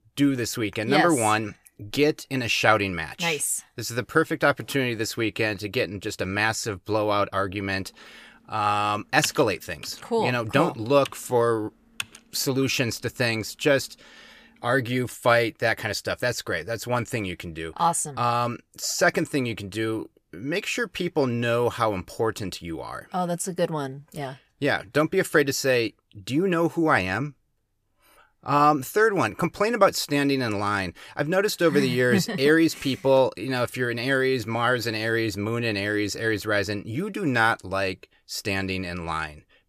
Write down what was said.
do this weekend. Yes. Number one, get in a shouting match. Nice. This is the perfect opportunity this weekend to get in just a massive blowout argument. Um, escalate things. Cool. You know, cool. don't look for solutions to things. Just argue fight that kind of stuff that's great that's one thing you can do awesome um second thing you can do make sure people know how important you are oh that's a good one yeah yeah don't be afraid to say do you know who i am um third one complain about standing in line i've noticed over the years aries people you know if you're in aries mars and aries moon and aries aries rising you do not like standing in line